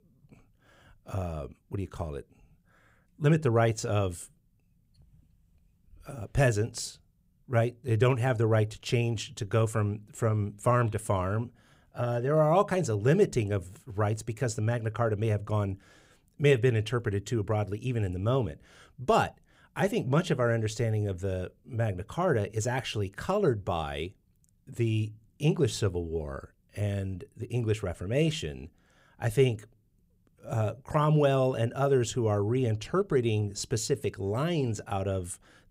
uh, what do you call it? Limit the rights of uh, peasants right? They don't have the right to change, to go from, from farm to farm. Uh, there are all kinds of limiting of rights because the Magna Carta may have gone, may have been interpreted too broadly even in the moment. But I think much of our understanding of the Magna Carta is actually colored by the English Civil War and the English Reformation. I think— uh, cromwell and others who are reinterpreting specific lines out of